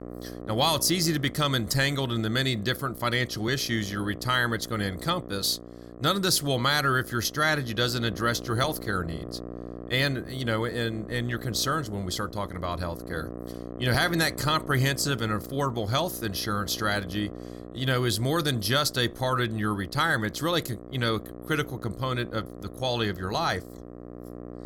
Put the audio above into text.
Now, while it's easy to become entangled in the many different financial issues your retirement's going to encompass, none of this will matter if your strategy doesn't address your health care needs, and you know, and and your concerns when we start talking about health care. You know, having that comprehensive and affordable health insurance strategy you know, is more than just a part in your retirement. It's really, you know, a critical component of the quality of your life.